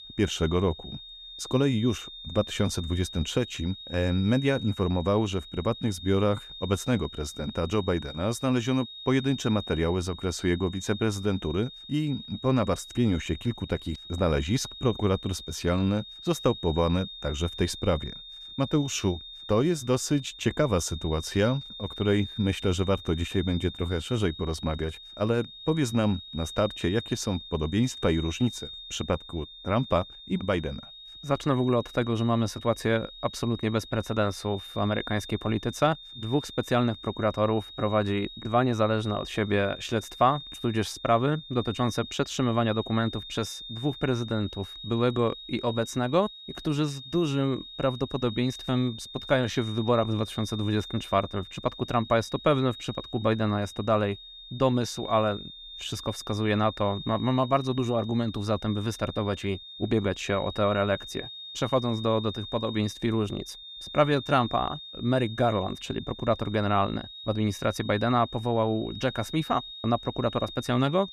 roku. Z kolei już w 2023 media informowały, że w prywatnych zbiorach obecnego prezydenta Joe Bidena znaleziono pojedyncze materiały z okresu jego wiceprezydentury i po nawarstwieniu się kilku takich znalezisk prokuratur specjalny został powołany także w tej sprawie. Mateuszu, to jest dosyć ciekawa sytuacja, o której myślę, że warto dzisiaj będzie trochę szerzej porozmawiać, ale powiedz nam na starcie, jakie są podobieństwa i różnice w przypadku Trumpa i Bidena. Zacznę w ogóle od tego, że mamy sytuację absolutnie bez precedensu w amerykańskiej polityce. Dwóch specjalnych prokuratorów prowadzi dwa niezależne od siebie śledztwa, tudzież sprawy dotyczące przetrzymywania dokumentów przez dwóch prezydentów, byłego i obecnego, którzy z dużym prawdopodobieństwem spotkają się w wyborach w 2024. W przypadku Trumpa jest to pewne, w przypadku Bidena jest to dalej domysł, ale... Wszystko wskazuje na to, ma, ma bardzo dużo argumentów zatem, by wystartować i ubiegać się o teorelekcję lekcje przechodząc do, do tych podobieństw i różnic. W sprawie Trumpa, Merrick Garland, czyli prokurator generalny w administracji Bidena, powołał Jacka Smitha na prokuratora specjalnego.